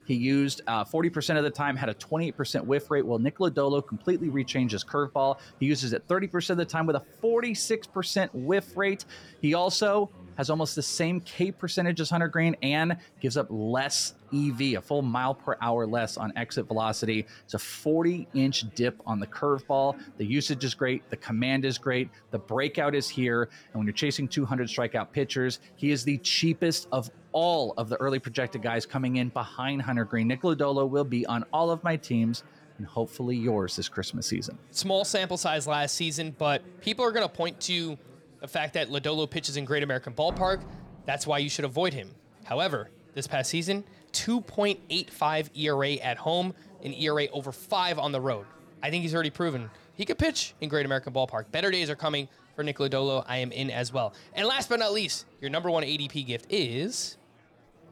he used forty uh, percent of the time, had a twenty-eight percent whiff rate. While Nicoladolo completely rechanges his curveball, he uses it thirty percent of the time with a forty-six percent whiff rate. He also has almost the same k percentage as hunter green and gives up less ev a full mile per hour less on exit velocity it's a 40 inch dip on the curveball the usage is great the command is great the breakout is here and when you're chasing 200 strikeout pitchers he is the cheapest of all of the early projected guys coming in behind hunter green nicodolo will be on all of my teams and hopefully yours this christmas season small sample size last season but people are going to point to the fact that Ladolo pitches in Great American Ballpark, that's why you should avoid him. However, this past season, 2.85 ERA at home, an ERA over five on the road. I think he's already proven he could pitch in Great American Ballpark. Better days are coming for Nick Lodolo. I am in as well. And last but not least, your number one ADP gift is